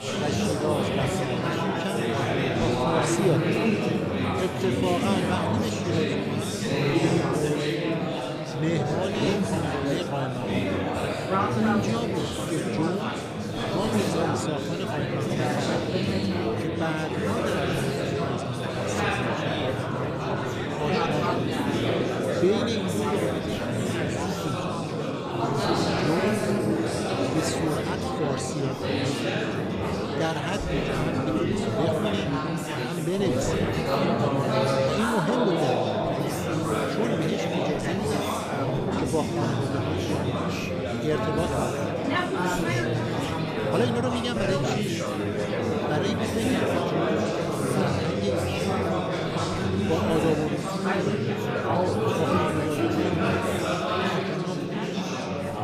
و شیراز رفت و آمد می کرد تا فارسی یاد بگیره اتفاقا وقتی به شیراز اومد مهمان خانواده قائم مقام بود اونجا بود که جونز با میرزا ایساخان قائم مقام فرهانی که بعدها در موضوع اعزام محصل نقش مهمی داشت آشنا شد بین این دو رابطه خیلی نزدیکی ایجاد شد جونز به سرعت فارسی یاد گرفت در حدی که هم میتونست بخونه و هم بنویسه و این مهم بود در اون دوران چون بهش اجازه میداد که با خانواده های ایرانی ارتباط برقرار کنه حالا اینا رو میگم برای چی؟ برای اینکه بگم جونز با فرهنگ ایران با آداب و رسوم ایرانی با خانواده های مهم ایران آشنا بود